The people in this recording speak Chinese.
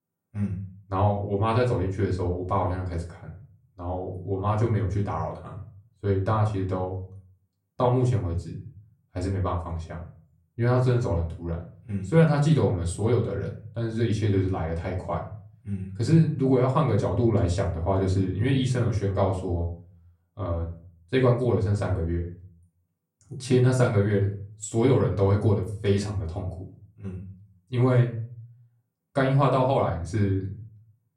，然后我妈在走进去的时候，我爸好像就开始看。然后我妈就没有去打扰他，所以大家其实都到目前为止还是没办法放下，因为他真的走的很突然。嗯，虽然他记得我们所有的人，但是这一切就是来的太快。嗯，可是如果要换个角度来想的话，就是因为医生有宣告说，呃，这关过了剩三个月，其实那三个月所有人都会过得非常的痛苦。嗯，因为肝硬化到后来你是